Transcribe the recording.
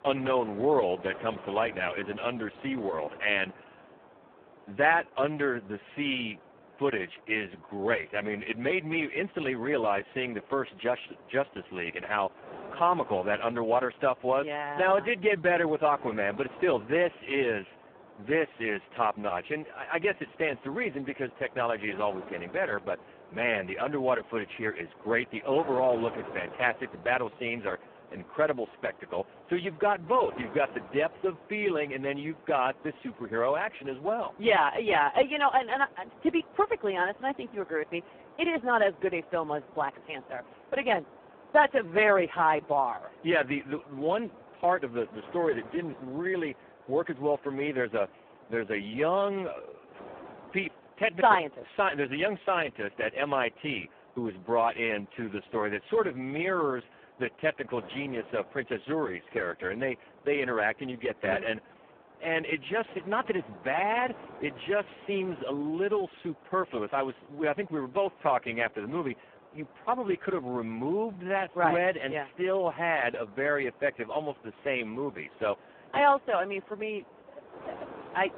unknown world that comes to light now is an undersea world and that under the sea Footage is great. I mean, it made me instantly realize seeing the first Just- Justice League and how comical that underwater stuff was. Yeah. Now, it did get better with Aquaman, but still, this is. This is top notch. And I guess it stands to reason because technology is always getting better. But man, the underwater footage here is great. The overall look is fantastic. The battle scenes are incredible spectacle. So you've got both. You've got the depth of feeling, and then you've got the superhero action as well. Yeah, yeah. You know, and, and I, to be perfectly honest, and I think you agree with me, it is not as good a film as Black Panther. But again, that's a very high bar. Yeah, the, the one part of the, the story that didn't really work as well for me. There's a there's a young, uh, fief, scientist. Sci- there's a young scientist at MIT who was brought in to the story that sort of mirrors the technical genius of Princess Zuri's character, and they they interact, and you get that. Mm-hmm. And, and it just, not that it's bad, it just seems a little superfluous. I was, I think we were both talking after the movie. You probably could have removed that thread right. and yeah. still had a very effective, almost the same movie. So, I also, I mean, for me, I,